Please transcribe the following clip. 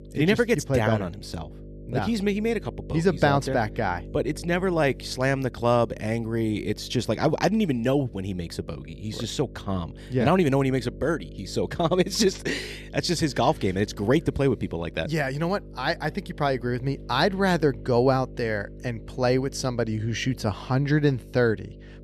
he never just, gets play down better. on himself. Like no. He's made, He made a couple bogeys. He's a bounce out there. back guy. But it's never like slam the club, angry. It's just like, I, I didn't even know when he makes a bogey. He's right. just so calm. Yeah. And I don't even know when he makes a birdie. He's so calm. It's just, that's just his golf game. And it's great to play with people like that. Yeah, you know what? I, I think you probably agree with me. I'd rather go out there and play with somebody who shoots 130